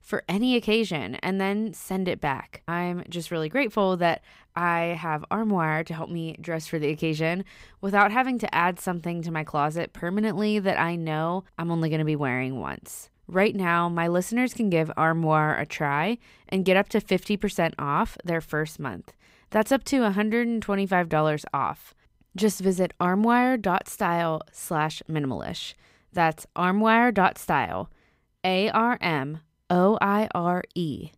for any occasion and then send it back. I'm just really grateful that I have Armoire to help me dress for the occasion without having to add something to my closet permanently that I know I'm only gonna be wearing once. Right now, my listeners can give Armoire a try and get up to 50% off their first month. That's up to $125 off. Just visit armwire.style slash minimalish. That's armwire.style, A R M O I R E,